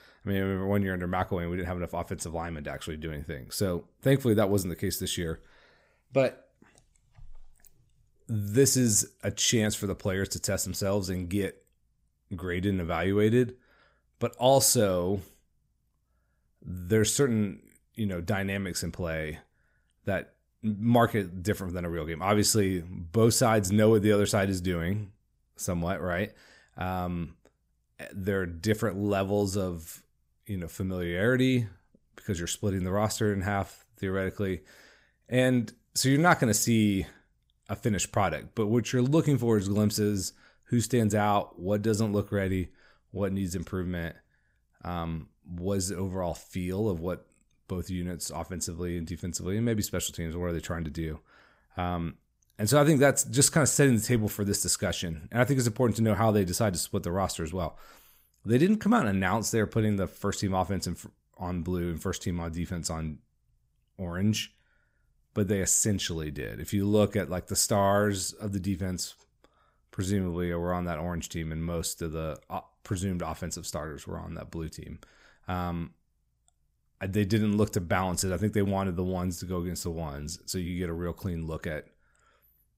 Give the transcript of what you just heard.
I mean, I remember one year under Macklin, we didn't have enough offensive linemen to actually doing things. So thankfully, that wasn't the case this year. But this is a chance for the players to test themselves and get graded and evaluated, but also there's certain you know dynamics in play that market different than a real game obviously both sides know what the other side is doing somewhat right um, there're different levels of you know familiarity because you're splitting the roster in half theoretically and so you're not going to see a finished product but what you're looking for is glimpses who stands out what doesn't look ready what needs improvement um was the overall feel of what both units, offensively and defensively, and maybe special teams. What are they trying to do? Um, and so I think that's just kind of setting the table for this discussion. And I think it's important to know how they decide to split the roster as well. They didn't come out and announce they were putting the first team offense in, on blue and first team on defense on orange, but they essentially did. If you look at like the stars of the defense, presumably were on that orange team, and most of the uh, presumed offensive starters were on that blue team. Um they didn't look to balance it. I think they wanted the ones to go against the ones so you get a real clean look at